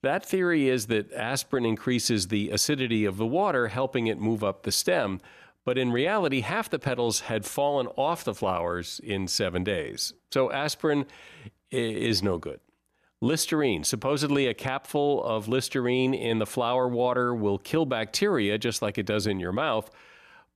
that theory is that aspirin increases the acidity of the water helping it move up the stem but in reality half the petals had fallen off the flowers in seven days so aspirin is no good Listerine. Supposedly, a capful of listerine in the flower water will kill bacteria just like it does in your mouth.